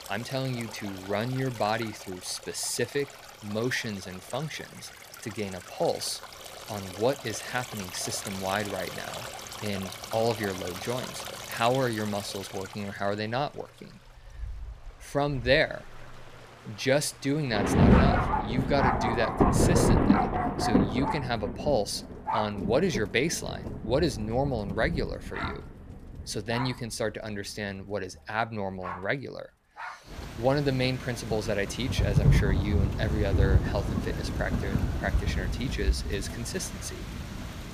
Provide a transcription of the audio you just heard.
I'm telling you to run your body through specific motions and functions to gain a pulse on what is happening system wide right now in all of your low joints. How are your muscles working or how are they not working? From there, just doing that's not enough. You've got to do that consistently so you can have a pulse on what is your baseline, what is normal and regular for you. So then you can start to understand what is abnormal and regular. One of the main principles that I teach, as I'm sure you and every other health and fitness practi- practitioner teaches, is consistency.